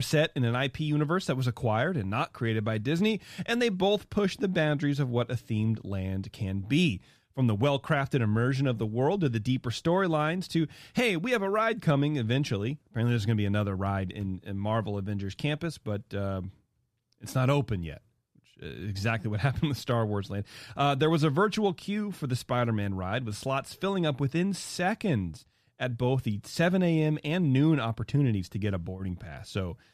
set in an IP universe that was acquired and not created by Disney, and they both push the boundaries of what a themed land can be. From the well crafted immersion of the world to the deeper storylines to, hey, we have a ride coming eventually. Apparently, there's going to be another ride in, in Marvel Avengers campus, but uh, it's not open yet. Which exactly what happened with Star Wars Land. Uh, there was a virtual queue for the Spider Man ride, with slots filling up within seconds at both the 7 a.m. and noon opportunities to get a boarding pass. So,